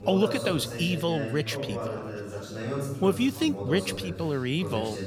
oh look at those evil rich people well if you think rich people are evil